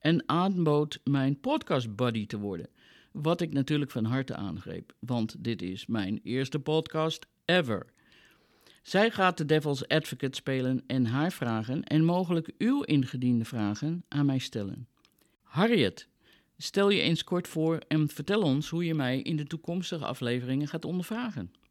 en aanbood mijn podcast-buddy te worden. Wat ik natuurlijk van harte aangreep, want dit is mijn eerste podcast ever. Zij gaat de Devils Advocate spelen en haar vragen en mogelijk uw ingediende vragen aan mij stellen. Harriet, stel je eens kort voor en vertel ons hoe je mij in de toekomstige afleveringen gaat ondervragen.